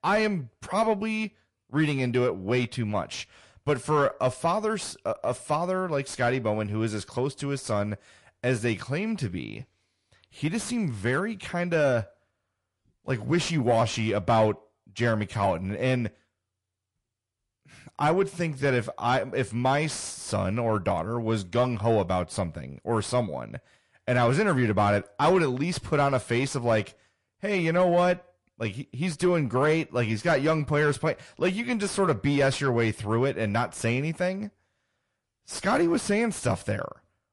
i am probably reading into it way too much but for a father's a father like scotty bowman who is as close to his son as they claim to be he just seemed very kind of like wishy-washy about Jeremy Caulton and I would think that if I if my son or daughter was gung ho about something or someone and I was interviewed about it I would at least put on a face of like hey you know what like he, he's doing great like he's got young players playing like you can just sort of BS your way through it and not say anything Scotty was saying stuff there